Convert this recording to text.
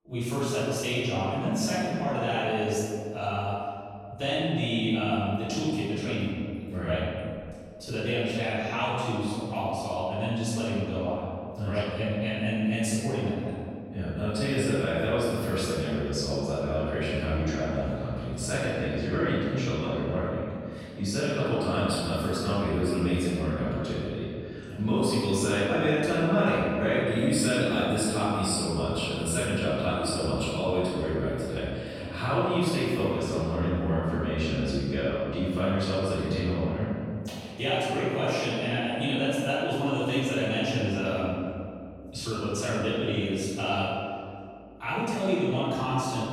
we first set the stage on. And then the second part of that is, uh, then the um, the toolkit and the training right. right so that they understand how to problem solve and then just letting them go on it nice. right and, and and and supporting them in that yeah now, take a step back. That was the first thing I really saw was that value creation. how do you drive that in a company? The second thing is you're very intentional about your learning. You said a couple of times from that first company there was an amazing learning opportunity. Yeah. Most people say, I made a ton of money, right? But you right. said I, this taught me so much, and the second job taught you so much all the way to where you're at today. Yeah. How do you stay focused on learning more information as you go? Do you find yourself as a continual learner? Yeah, it's a great question. And I, you know that's that was one of the things that I mentioned is um, Sort of a serendipity is. Uh, I would tell you the one constant,